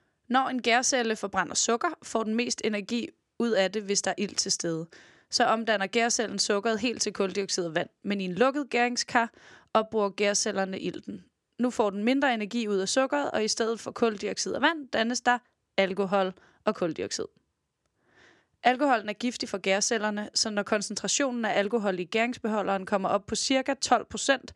Når en gærcelle forbrænder sukker, får den mest energi ud af det, hvis der er ild til stede. Så omdanner gærcellen sukkeret helt til koldioxid og vand, men i en lukket gæringskar opbruger gærcellerne ilden. Nu får den mindre energi ud af sukkeret, og i stedet for koldioxid og vand, dannes der alkohol og koldioxid. Alkoholen er giftig for gærcellerne, så når koncentrationen af alkohol i gæringsbeholderen kommer op på ca.